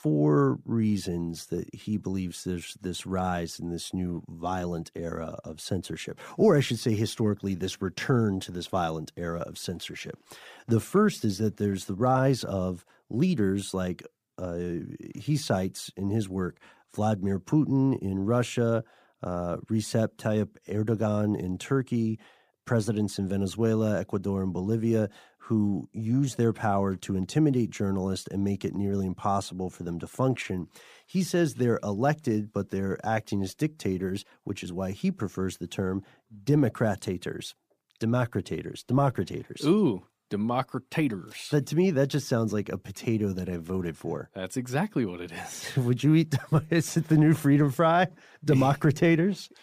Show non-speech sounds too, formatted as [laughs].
reasons that he believes there's this rise in this new violent era of censorship, or I should say, historically, this return to this violent era of censorship. The first is that there's the rise of leaders like uh, he cites in his work Vladimir Putin in Russia, uh, Recep Tayyip Erdogan in Turkey. Presidents in Venezuela, Ecuador, and Bolivia who use their power to intimidate journalists and make it nearly impossible for them to function. He says they're elected, but they're acting as dictators, which is why he prefers the term democratators. Democratators. Democratators. Ooh democratators but to me that just sounds like a potato that i voted for that's exactly what it is [laughs] would you eat [laughs] is it the new freedom fry democratators